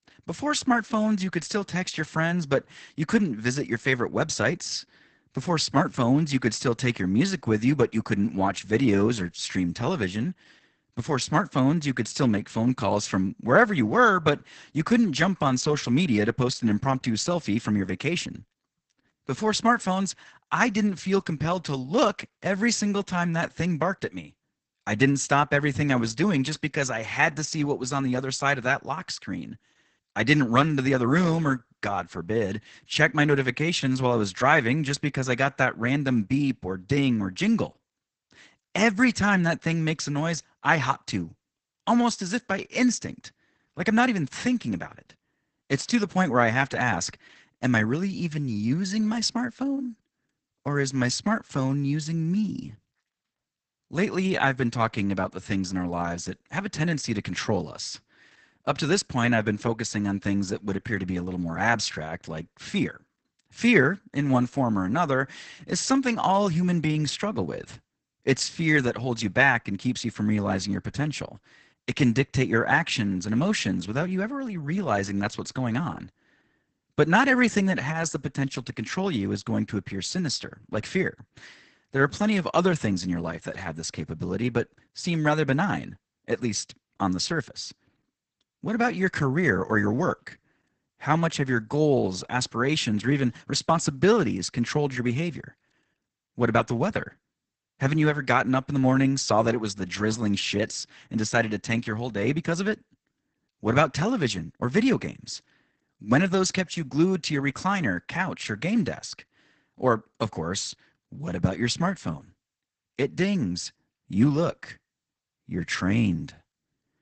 Before smartphones, you could still text your friends, but you couldn't visit your favorite websites. Before smartphones, you could still take your music with you, but you couldn't watch videos or stream television. Before smartphones, you could still make phone calls from wherever you were, but you couldn't jump on social media to post an impromptu selfie from your vacation. Before smartphones, I didn't feel compelled to look every single time that thing barked at me. I didn't stop everything I was doing just because I had to see what was on the other side of that lock screen. I didn't run to the other room or, God forbid, check my notifications while I was driving just because I got that random beep or ding or jingle. Every time that thing makes a noise, I hop to, almost as if by instinct, like I'm not even thinking about it. It's to the point where I have to ask. Am I really even using my smartphone? Or is my smartphone using me? Lately, I've been talking about the things in our lives that have a tendency to control us. Up to this point, I've been focusing on things that would appear to be a little more abstract, like fear. Fear, in one form or another, is something all human beings struggle with. It's fear that holds you back and keeps you from realizing your potential. It can dictate your actions and emotions without you ever really realizing that's what's going on. But not everything that has the potential to control you is going to appear sinister, like fear. There are plenty of other things in your life that have this capability, but seem rather benign, at least on the surface. What about your career or your work? How much have your goals, aspirations, or even responsibilities controlled your behavior? What about the weather? Haven't you ever gotten up in the morning, saw that it was the drizzling shits, and decided to tank your whole day because of it? What about television or video games? When have those kept you glued to your recliner, couch, or game desk? Or, of course, what about your smartphone? It dings. You look. You're trained.